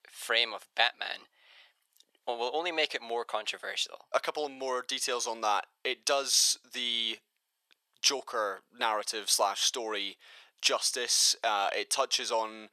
frame of batman will only make it more controversial a couple more details on that it does the joker narrative slash story justice uh, it touches on